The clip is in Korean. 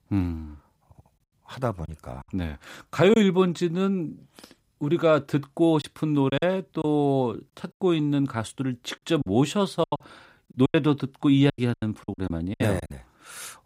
음. 하다 보니까. 네. 가요 1번지는 일본지는... 우리가 듣고 싶은 노래 또 찾고 있는 가수들을 직접 모셔서 노래도 듣고 이야기하는 프로그램 아니에요. 네네.